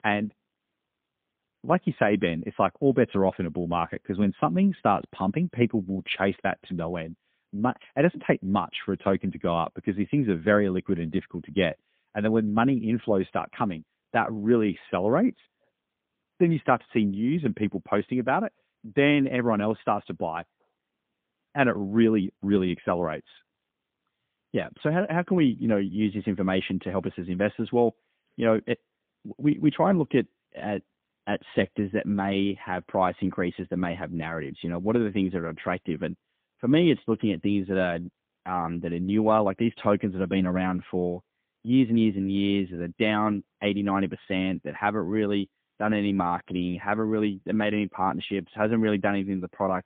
and like you say, Ben, it's like all bets are off in a bull market because when something starts pumping, people will chase that to no end. It doesn't take much for a token to go up because these things are very liquid and difficult to get. And then when money inflows start coming that really accelerates then you start to see news and people posting about it then everyone else starts to buy and it really really accelerates yeah so how, how can we you know use this information to help us as investors well you know it, we, we try and look at, at at sectors that may have price increases that may have narratives you know what are the things that are attractive and for me it's looking at things that are um, that are newer like these tokens that have been around for Years and years and years that are down 80, 90 percent that haven't really done any marketing haven't really made any partnerships hasn't really done anything to the